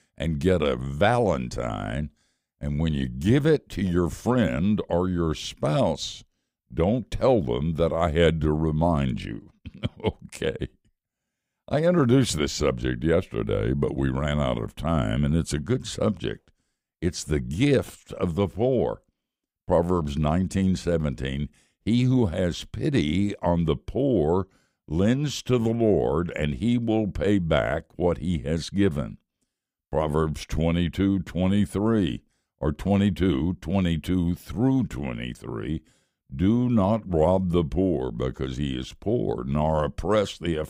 and get a Valentine. And when you give it to your friend or your spouse, don't tell them that I had to remind you. okay. I introduced this subject yesterday, but we ran out of time and it's a good subject. It's the gift of the poor. Proverbs 19:17, he who has pity on the poor lends to the Lord and he will pay back what he has given. Proverbs 22:23 or 22:22 22, 22 through 23. Do not rob the poor because he is poor, nor oppress the